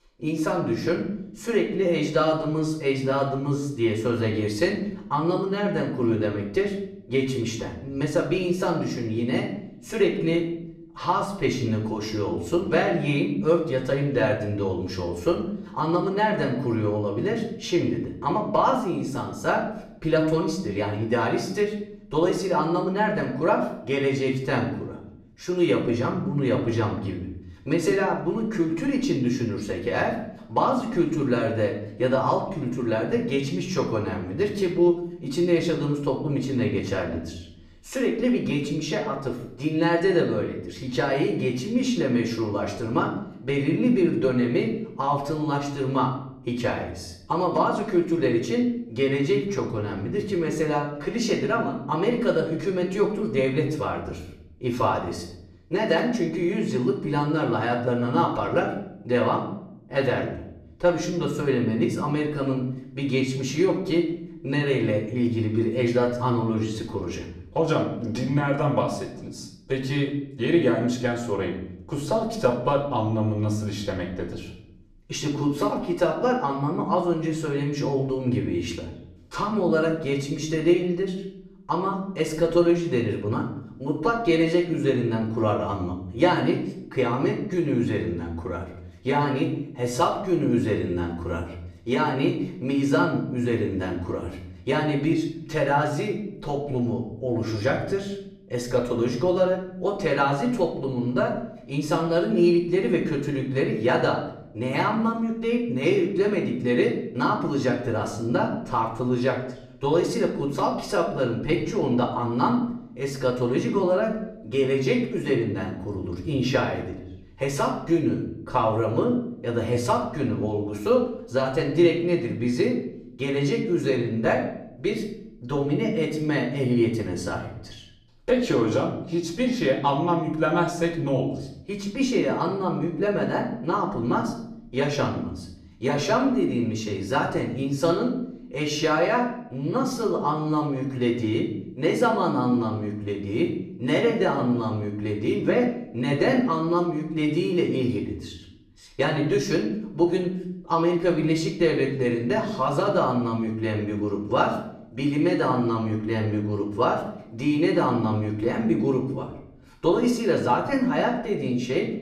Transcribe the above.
insan düşün, sürekli ecdadımız ecdadımız diye söze girsin. Anlamı nereden kuruyor demektir? Geçmişten. Mesela bir insan düşün yine sürekli has peşinde koşuyor olsun. Ver yeyim ört yatayım derdinde olmuş olsun. Anlamı nereden kuruyor olabilir? Şimdi Ama bazı insansa platonisttir yani idealisttir. Dolayısıyla anlamı nereden kurar? Gelecekten kurar. Şunu yapacağım, bunu yapacağım gibi. Mesela bunu kültür için düşünürsek eğer bazı kültürlerde ya da alt kültürlerde geçmiş çok önemlidir ki bu içinde yaşadığımız toplum için de geçerlidir. Sürekli bir geçmişe atıf. Dinlerde de böyledir. Hikayeyi geçmişle meşrulaştırma, belirli bir dönemi altınlaştırma hikayesi. Ama bazı kültürler için gelecek çok önemlidir ki mesela klişedir ama Amerika'da hükümet yoktur, devlet vardır ifadesi neden? Çünkü 100 yıllık planlarla hayatlarına ne yaparlar? Devam ederler. Tabii şunu da söylemeliyiz. Amerika'nın bir geçmişi yok ki nereyle ilgili bir ecdat analojisi kuracak. Hocam dinlerden bahsettiniz. Peki yeri gelmişken sorayım. Kutsal kitaplar anlamı nasıl işlemektedir? İşte kutsal kitaplar anlamı az önce söylemiş olduğum gibi işler. Tam olarak geçmişte değildir ama eskatoloji denir buna mutlak gelecek üzerinden kurar anlamı. Yani kıyamet günü üzerinden kurar. Yani hesap günü üzerinden kurar. Yani mizan üzerinden kurar. Yani bir terazi toplumu oluşacaktır eskatolojik olarak. O terazi toplumunda insanların iyilikleri ve kötülükleri ya da neye anlam yükleyip neye yüklemedikleri ne yapılacaktır aslında tartılacaktır. Dolayısıyla kutsal kitapların pek çoğunda anlam eskatolojik olarak gelecek üzerinden kurulur inşa edilir. Hesap günü kavramı ya da hesap günü olgusu zaten direkt nedir bizi gelecek üzerinden bir domine etme ehliyetine sahiptir. Peki hocam hiçbir şeye anlam yüklemezsek ne olur? Hiçbir şeye anlam yüklemeden ne yapılmaz, yaşanmaz. Yaşam dediğimiz şey zaten insanın eşyaya nasıl anlam yüklediği ne zaman anlam yüklediği, nerede anlam yüklediği ve neden anlam yüklediği ile ilgilidir. Yani düşün bugün Amerika Birleşik Devletleri'nde haza da anlam yükleyen bir grup var, bilime de anlam yükleyen bir grup var, dine de anlam yükleyen bir grup var. Dolayısıyla zaten hayat dediğin şey